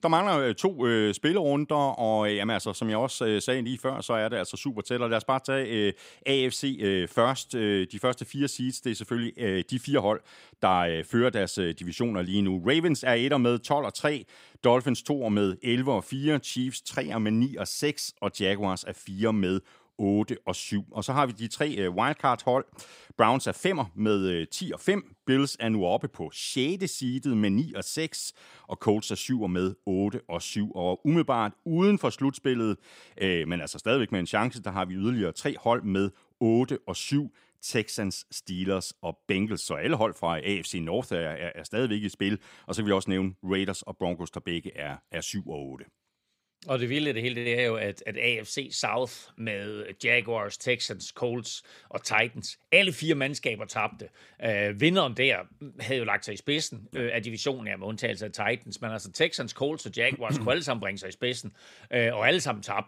Der mangler to uh, spillerunder, og uh, jamen, altså, som jeg også uh, sagde lige før, så er det altså uh, super tæt, og lad os bare tage uh, AFC uh, først. Uh, de første fire seats, det er selvfølgelig uh, de fire hold, der uh, fører deres uh, divisioner lige nu. Ravens er etter med 12-3, og 3. Dolphins 2 med 11 og 4, Chiefs 3 er med 9 og 6, og Jaguars er 4 med 8 og 7. Og så har vi de tre wildcard hold. Browns er 5 med 10 og 5, Bills er nu oppe på 6. seedet med 9 og 6, og Colts er 7 og med 8 og 7. Og umiddelbart uden for slutspillet, men altså stadigvæk med en chance, der har vi yderligere tre hold med 8 og 7. Texans, Steelers og Bengals. Så alle hold fra AFC North er, er, er stadigvæk i spil. Og så kan vi også nævne Raiders og Broncos, der begge er, er 7 og 8. Og det vilde det hele, det er jo, at, at AFC South med Jaguars, Texans, Colts og Titans, alle fire mandskaber tabte. Øh, vinderen der havde jo lagt sig i spidsen øh, af divisionen, ja, med undtagelse af Titans, men altså Texans, Colts og Jaguars kunne alle sammen bringe sig i spidsen, øh, og alle sammen